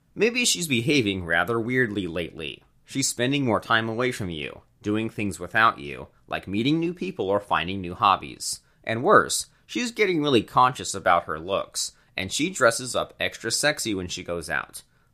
Maybe she's behaving rather weirdly lately. She's spending more time away from you, doing things without you, like meeting new people or finding new hobbies. And worse, she's getting really conscious about her looks, and she dresses up extra sexy when she goes out.